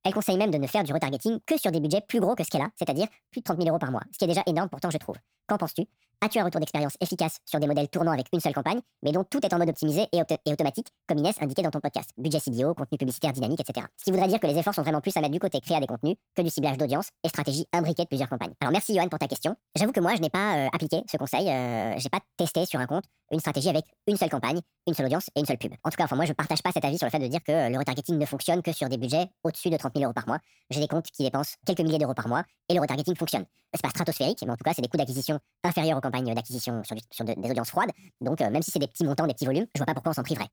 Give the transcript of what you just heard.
elle conseille même de ne faire du retargeting que sur des budgets plus gros que ce qu'elle a, c'est-à-dire plus de 30 000 euros par mois, ce qui est déjà énorme pourtant je trouve. Qu'en penses-tu As-tu un retour d'expérience efficace sur des modèles tournant avec une seule campagne, mais dont tout est en mode optimisé et, opte- et automatique, comme Inès indiquait dans ton podcast Budget CBO, contenu publicitaire dynamique, etc. Ce qui voudrait dire que les efforts sont vraiment plus à mettre du côté créa des contenus que du ciblage d'audience et stratégie imbriquée de plusieurs campagnes. Alors merci Johan pour ta question J'avoue que moi, je n'ai pas euh, appliqué ce conseil. Euh, J'ai pas testé sur un compte une stratégie avec une seule campagne, une seule audience et une seule pub. En tout cas, enfin, moi, je partage pas cet avis sur le fait de dire que le retargeting ne fonctionne que sur des budgets au-dessus de 30 000 euros par mois. J'ai des comptes qui dépensent quelques milliers d'euros par mois et le retargeting fonctionne. C'est pas stratosphérique, mais en tout cas, c'est des coûts d'acquisition inférieur aux campagnes d'acquisition sur, du, sur de, des audiences froides, donc euh, même si c'est des petits montants, des petits volumes, je vois pas pourquoi on s'en priverait.